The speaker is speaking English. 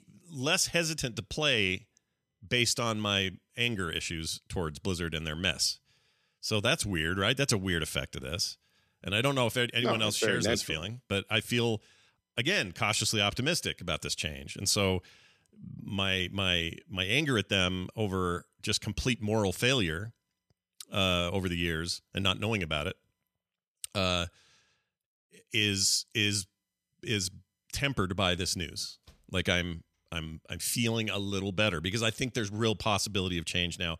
less hesitant to play based on my anger issues towards blizzard and their mess so that's weird right that's a weird effect of this and i don't know if anyone no, else shares natural. this feeling but i feel again cautiously optimistic about this change and so my my my anger at them over just complete moral failure uh over the years and not knowing about it uh is, is is tempered by this news like i'm i'm i'm feeling a little better because i think there's real possibility of change now